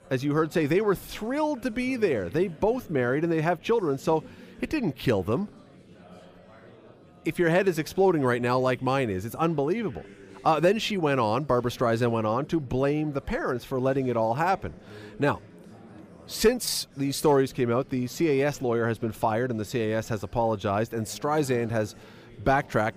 as you heard say, they were thrilled to be there. They both married and they have children, so it didn't kill them. If your head is exploding right now, like mine is, it's unbelievable. Uh, then she went on, Barbara Streisand went on, to blame the parents for letting it all happen. Now, since these stories came out, the CAS lawyer has been fired and the CAS has apologized. And Streisand has